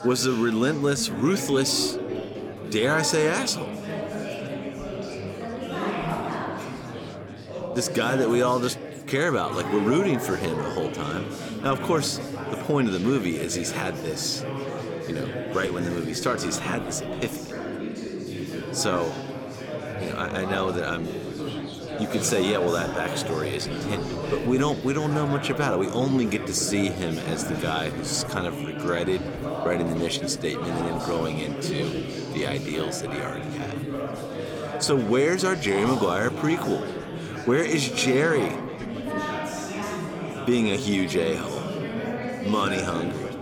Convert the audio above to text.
was a relentless, ruthless dare i say asshole this guy that we all just care about like we're rooting for him the whole time now of course the point of the movie is he's had this you know right when the movie starts he's had this epiphany so you know i, I know that i'm you could say yeah well that backstory is intended but we don't we don't know much about it we only get to see him as the guy who's kind of regretted Writing the mission statement and then growing into the ideals that he already had. So, where's our Jerry Maguire prequel? Where is Jerry being a huge a hole, money hungry,